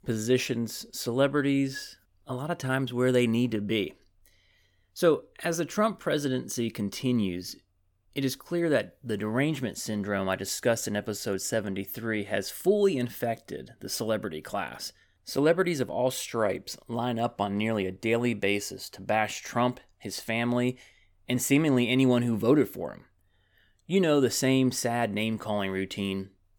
positions celebrities a lot of times where they need to be. So, as the Trump presidency continues, it is clear that the derangement syndrome I discussed in episode 73 has fully infected the celebrity class. Celebrities of all stripes line up on nearly a daily basis to bash Trump, his family, and seemingly anyone who voted for him. You know, the same sad name calling routine